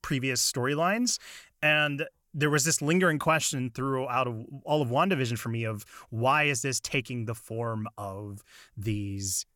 previous storylines. And there was this lingering question throughout all of WandaVision for me of why is this taking the form of these